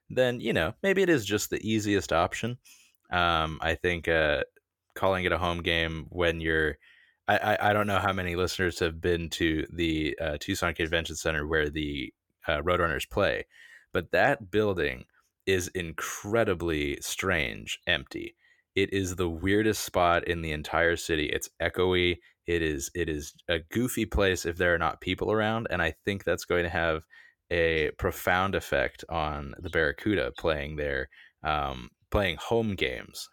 then you know maybe it is just the easiest option. Um, I think uh, calling it a home game when you're, I, I I don't know how many listeners have been to the uh, Tucson Convention Center where the uh, Roadrunners play, but that building is incredibly strange, empty. It is the weirdest spot in the entire city. It's echoey. It is it is a goofy place if there are not people around, and I think that's going to have a profound effect on the Barracuda playing there, um, playing home games,